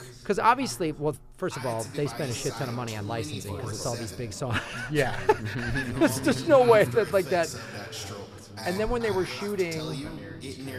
because obviously, well, first of all, they spent a shit ton of money on licensing because it's all these big songs. yeah. There's just no way that, like that. And then when they were shooting.